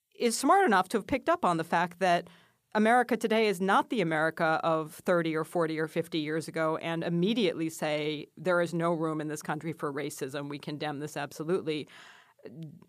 is smart enough to have picked up on the fact that America today is not the America of thirty or forty or fifty years ago, and immediately say there is no room in this country for racism. We condemn this absolutely